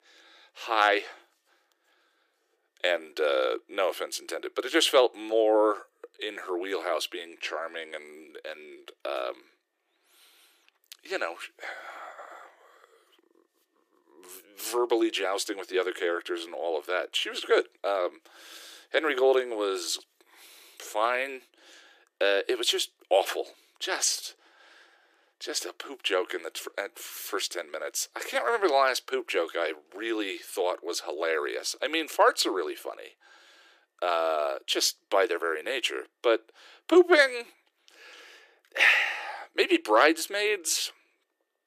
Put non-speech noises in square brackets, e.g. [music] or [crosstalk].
hi. and uh, no offense intended, but it just felt more in her wheelhouse being charming and, and, um, you know, verbally jousting with the other characters and all of that. she was good. Um, henry golding was fine. Uh, it was just awful. Just, just a poop joke in the tr- first ten minutes. I can't remember the last poop joke I really thought was hilarious. I mean, farts are really funny, uh, just by their very nature. But pooping, [sighs] maybe bridesmaids.